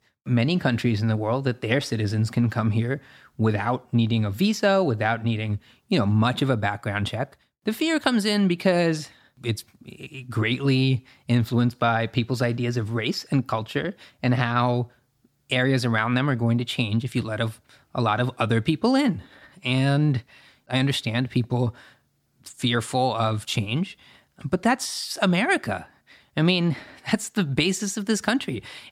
Many countries in the world that their citizens can come here without needing a visa, without needing, you know, much of a background check. The fear comes in because it's greatly influenced by people's ideas of race and culture and how areas around them are going to change if you let a lot of other people in. And I understand people fearful of change, but that's America. I mean that's the basis of this country.